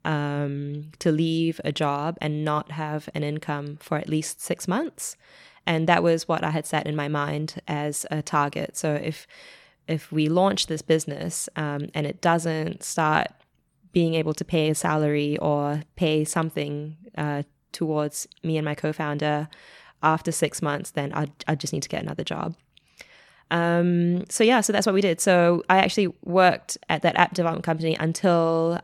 um to leave a job and not have an income for at least six months. And that was what I had set in my mind as a target. So if if we launch this business um and it doesn't start being able to pay a salary or pay something uh towards me and my co-founder after six months, then I'd I just need to get another job. Um, so, yeah, so that's what we did. So, I actually worked at that app development company until